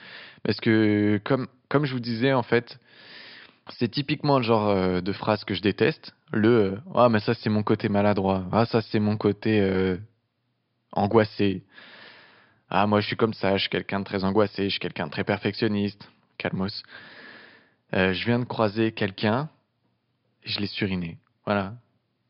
Parce que, comme, comme je vous disais, en fait. C'est typiquement le genre euh, de phrase que je déteste. Le ⁇ Ah euh, oh, mais ça c'est mon côté maladroit ⁇ Ah ça c'est mon côté euh, angoissé ⁇ Ah moi je suis comme ça, je suis quelqu'un de très angoissé, je suis quelqu'un de très perfectionniste ⁇ Calmos. Euh, je viens de croiser quelqu'un et je l'ai suriné. Voilà.